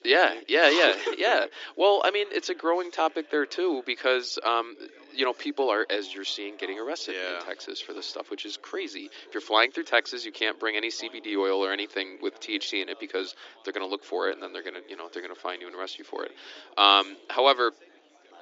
yeah yeah yeah yeah well i mean it's a growing topic there too because um, you know people are as you're seeing getting arrested yeah. in texas for this stuff which is crazy if you're flying through texas you can't bring any cbd oil or anything with thc in it because they're going to look for it and then they're going to you know they're going to find you and arrest you for it um, however